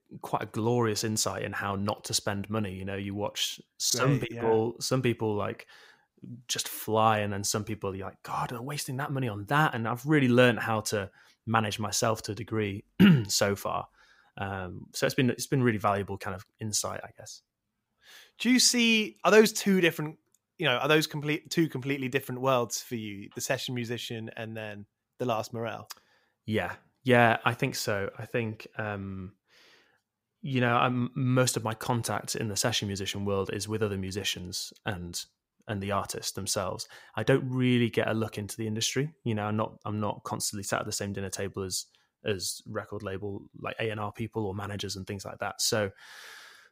quite a glorious insight in how not to spend money. You know, you watch some right, people, yeah. some people like just fly, and then some people, you're like, God, they're wasting that money on that. And I've really learned how to manage myself to a degree so far. um So it's been, it's been really valuable kind of insight, I guess. Do you see, are those two different, you know, are those complete, two completely different worlds for you, the session musician and then the last morale? yeah yeah i think so i think um, you know i'm most of my contact in the session musician world is with other musicians and and the artists themselves i don't really get a look into the industry you know i'm not i'm not constantly sat at the same dinner table as as record label like a&r people or managers and things like that so